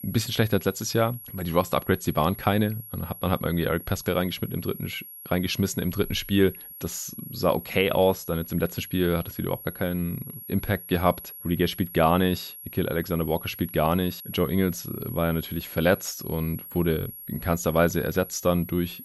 ein bisschen schlechter als letztes Jahr, weil die Roster-Upgrades, die waren keine. Dann hat, dann hat man irgendwie Eric Pascal reingeschmissen im, dritten, reingeschmissen im dritten Spiel. Das sah okay aus, dann jetzt im letzten Spiel hat das Video auch gar keinen Impact gehabt. Rudy Gay spielt gar nicht. Nikhil Alexander Walker spielt gar nicht, Joe Ingles war ja natürlich verletzt und wurde in keinster Weise ersetzt dann durch